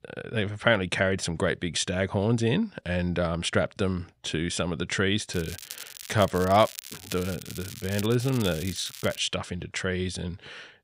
they uh, they apparently carried some great big stag horns in and um, strapped them to some of the trees to cover up the, the vandalism that uh, he scratched stuff into trees and.